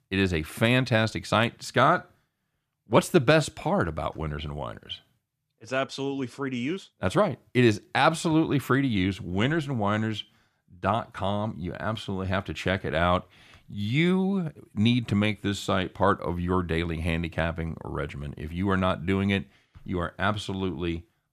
It is a fantastic sight. Scott? What's the best part about Winners and Winers? It's absolutely free to use. That's right. It is absolutely free to use. Winnersandwiners.com. You absolutely have to check it out. You need to make this site part of your daily handicapping regimen. If you are not doing it, you are absolutely